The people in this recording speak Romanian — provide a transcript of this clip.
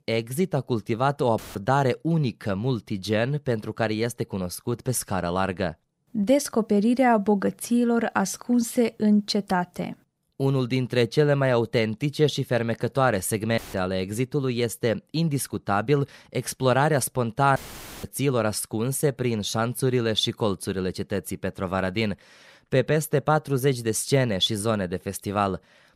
Exit a cultivat o abordare unică multigen pentru care este cunoscut pe scară largă. Descoperirea bogăților ascunse în cetate unul dintre cele mai autentice și fermecătoare segmente ale exitului este, indiscutabil, explorarea spontană bogăților ascunse prin șanțurile și colțurile cetății Petrovaradin, pe peste 40 de scene și zone de festival.